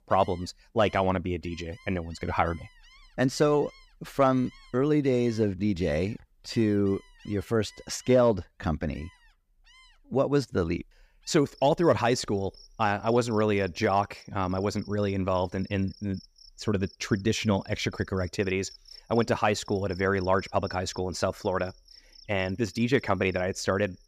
problems like i want to be a dj and no one's going to hire me and so from early days of dj to your first scaled company what was the leap so all throughout high school i, I wasn't really a jock um, i wasn't really involved in, in, in sort of the traditional extracurricular activities i went to high school at a very large public high school in south florida and this DJ company that I had started,